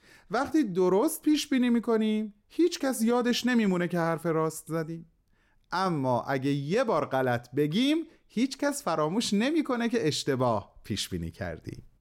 وقتی درست پیش بینی میکنیم هیچکس یادش نمیمونه که حرف راست زدیم اما اگه یه بار غلط بگیم هیچکس فراموش نمیکنه که اشتباه پیش بینی کردی